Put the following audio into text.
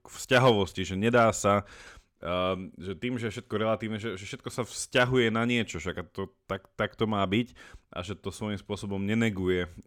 k vzťahovosti, že nedá sa Uh, že tým, že všetko relatívne, že, že všetko sa vzťahuje na niečo, to, tak, tak to má byť a že to svojím spôsobom neneguje